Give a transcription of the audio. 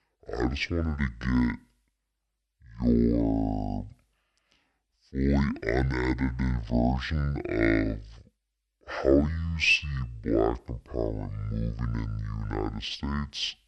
I just wanted to get your fully unedited version of how you see black empowerment moving in the United States